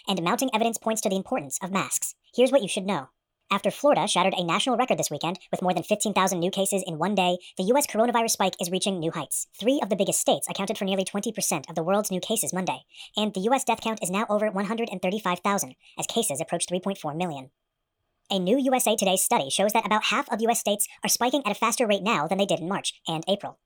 and mounting evidence points to the importance of masks. Here's what you should know. After Florida shattered a national record this weekend with more than 15,000 new cases in one day, the U.S. coronavirus spike is reaching new heights. Three of the biggest states accounted for nearly 20% of the world's new cases Monday, and the U.S. death count is now over 135,000 as cases approach 3.4 million. A new USA Today study shows that about half of US states are spiking at a faster rate now than they did in March and April.